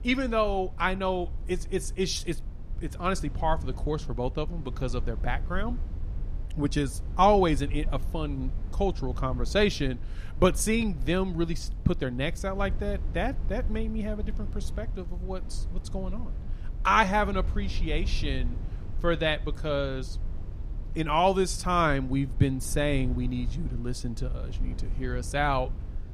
even though i know it's it's it's it's, it's honestly par for the course for both of them because of their background which is always an, a fun cultural conversation but seeing them really put their necks out like that that that made me have a different perspective of what's what's going on mm-hmm. i have an appreciation for that because in all this time we've been saying we need you to listen to us you need to hear us out